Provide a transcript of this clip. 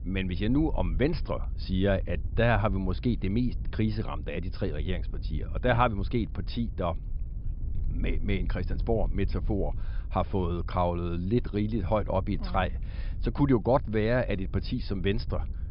Men hvis jeg nu om Venstre siger, at der har vi måske det mest kriseramte af de tre regeringspartier, og der har vi måske et parti, der med, med en Christiansborg-metafor har fået kravlet lidt rigeligt højt op i et mm. træ, så kunne det jo godt være, at et parti som Venstre